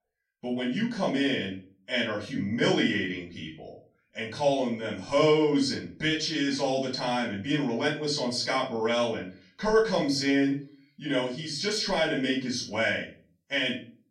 but when you come in and are humiliating people and calling them hoes and bitches all the time and being relentless on scott burrell and Kerr comes in, you know, he's just trying to make his way and